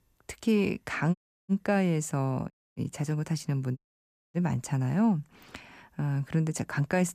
특히, 강가에서 자전거 타시는 분들 많잖아요. 그런데,